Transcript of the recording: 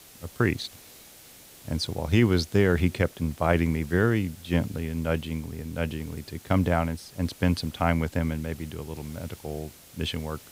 a priest. And so while he was there, he kept inviting me very gently and nudgingly and nudgingly to come down and, and spend some time with him and maybe do a little medical mission work